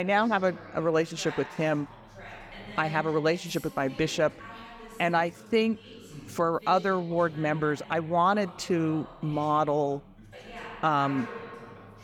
now have a, a relationship with him. I have a relationship with my bishop. And I think for other ward members, I wanted to model um,